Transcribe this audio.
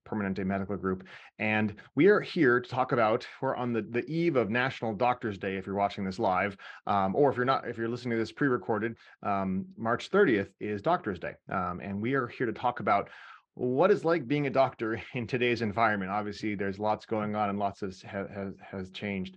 Permanente Medical Group. And we are here to talk about. We're on the, the eve of National Doc doctor- Doctor's Day, if you're watching this live, um, or if you're not, if you're listening to this pre recorded, um, March 30th is Doctor's Day. Um, and we are here to talk about what it's like being a doctor in today's environment. Obviously, there's lots going on and lots has has, has changed.